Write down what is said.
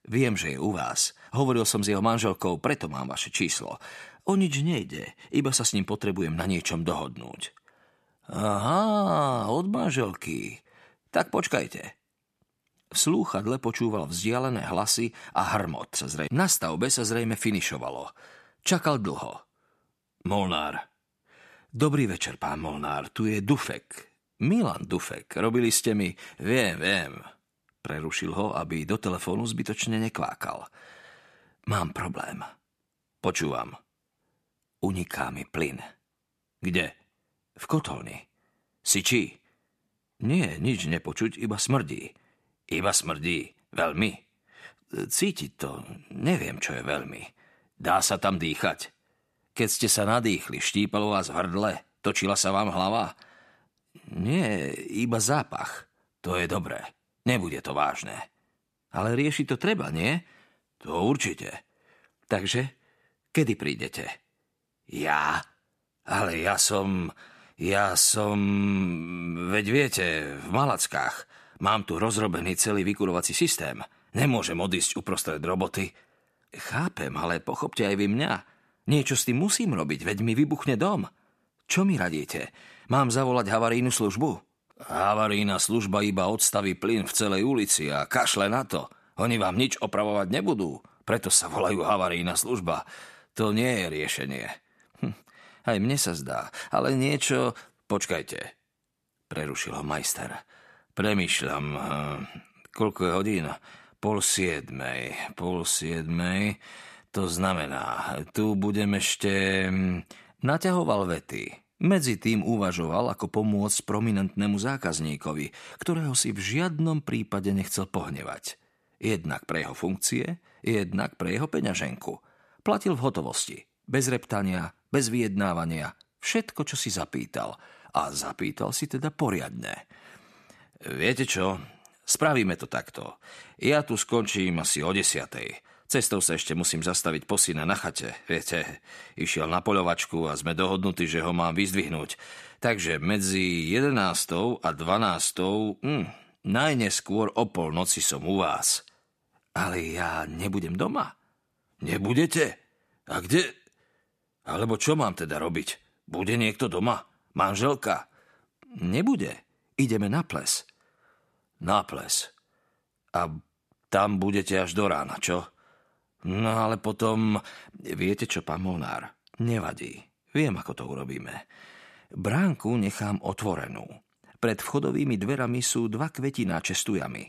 Viem, že je u vás. Hovoril som s jeho manželkou, preto mám vaše číslo. O nič nejde. Iba sa s ním potrebujem na niečom dohodnúť. Aha, od manželky. Tak počkajte. V slúchadle počúval vzdialené hlasy a hrmot sa zrejme... Na stavbe sa zrejme finišovalo. Čakal dlho. Molnár. Dobrý večer, pán Molnár, tu je Dufek. Milan Dufek. Robili ste mi... Viem, viem. Prerušil ho, aby do telefónu zbytočne nekvákal. Mám problém. Počúvam. Uniká mi plyn. Kde? V kotolni. Sičí? Nie, nič nepočuť, iba smrdí. Iba smrdí. Veľmi. Cíti to. Neviem, čo je veľmi. Dá sa tam dýchať. Keď ste sa nadýchli štípalo a zvrdle, točila sa vám hlava. Nie, iba zápach. To je dobré. Nebude to vážne. Ale riešiť to treba, nie? To určite. Takže, kedy prídete? Ja. Ale ja som. Ja som. Veď viete, v Malackách. Mám tu rozrobený celý vykurovací systém. Nemôžem odísť uprostred roboty. Chápem, ale pochopte aj vy mňa. Niečo s tým musím robiť, veď mi vybuchne dom. Čo mi radíte? Mám zavolať havarijnú službu? Havarína služba iba odstaví plyn v celej ulici a kašle na to. Oni vám nič opravovať nebudú, preto sa volajú havarína služba. To nie je riešenie. Hm, aj mne sa zdá, ale niečo. Počkajte, prerušil ho majster. Premýšľam, eh, koľko je hodín. Pol 7, pol siedmej, to znamená, tu budem ešte. naťahoval vety. Medzi tým uvažoval, ako pomôcť prominentnému zákazníkovi, ktorého si v žiadnom prípade nechcel pohnevať. Jednak pre jeho funkcie, jednak pre jeho peňaženku. Platil v hotovosti, bez reptania, bez vyjednávania, všetko, čo si zapýtal. A zapýtal si teda poriadne. Viete čo? Spravíme to takto. Ja tu skončím asi o desiatej. Cestou sa ešte musím zastaviť po syna na chate. Viete, išiel na poľovačku a sme dohodnutí, že ho mám vyzdvihnúť. Takže medzi jedenáctou a dvanáctou... hm, mm, najneskôr o polnoci som u vás. Ale ja nebudem doma. Nebudete? A kde? Alebo čo mám teda robiť? Bude niekto doma? Manželka? Nebude. Ideme na ples. Na A tam budete až do rána, čo? No ale potom... Viete čo, pán Molnár? Nevadí. Viem, ako to urobíme. Bránku nechám otvorenú. Pred vchodovými dverami sú dva kvetina čestujami.